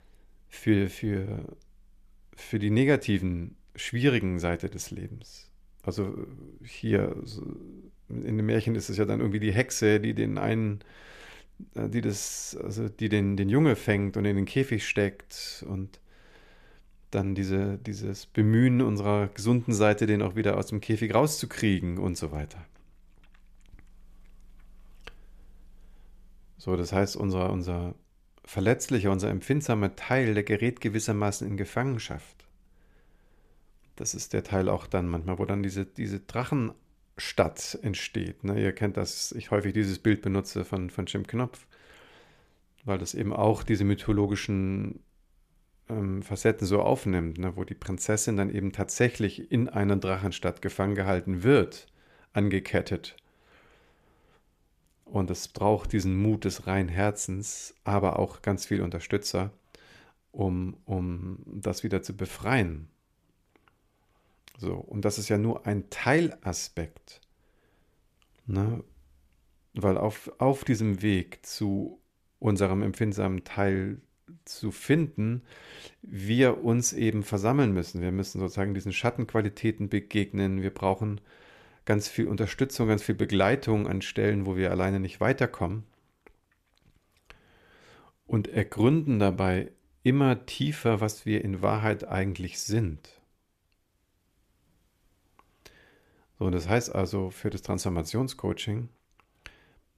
für, für, für die negativen, schwierigen Seiten des Lebens. Also hier so in dem Märchen ist es ja dann irgendwie die Hexe, die den einen. Die, das, also die den, den Junge fängt und in den Käfig steckt, und dann diese, dieses Bemühen unserer gesunden Seite, den auch wieder aus dem Käfig rauszukriegen und so weiter. So, das heißt, unser, unser verletzlicher, unser empfindsamer Teil, der gerät gewissermaßen in Gefangenschaft. Das ist der Teil auch dann manchmal, wo dann diese, diese Drachen Stadt entsteht. Ihr kennt das, ich häufig dieses Bild benutze von, von Jim Knopf, weil das eben auch diese mythologischen Facetten so aufnimmt, wo die Prinzessin dann eben tatsächlich in einer Drachenstadt gefangen gehalten wird, angekettet. Und es braucht diesen Mut des reinen Herzens, aber auch ganz viel Unterstützer, um, um das wieder zu befreien. So, und das ist ja nur ein Teilaspekt, ne? weil auf, auf diesem Weg zu unserem empfindsamen Teil zu finden, wir uns eben versammeln müssen. Wir müssen sozusagen diesen Schattenqualitäten begegnen. Wir brauchen ganz viel Unterstützung, ganz viel Begleitung an Stellen, wo wir alleine nicht weiterkommen und ergründen dabei immer tiefer, was wir in Wahrheit eigentlich sind. So, und das heißt also für das Transformationscoaching,